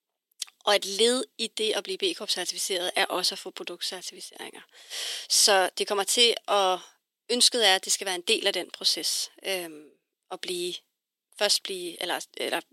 og et led i det at blive B-Korps-certificeret er også at få produktcertificeringer. Så det kommer til, at ønsket er, at det skal være en del af den proces. Øhm, at blive først blive, eller, eller